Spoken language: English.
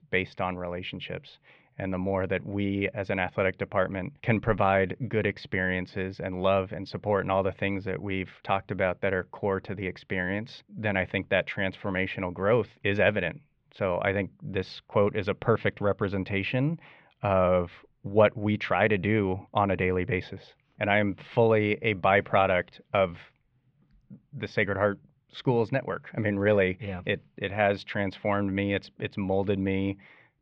based on relationships. And the more that we as an athletic department can provide good experiences and love and support, and all the things that we've talked about that are core to the experience, then I think that transformational growth is evident. So I think this quote is a perfect representation of what we try to do on a daily basis. And I am fully a byproduct of the Sacred Heart Schools Network. I mean, really, yeah. it, it has transformed me, it's, it's molded me.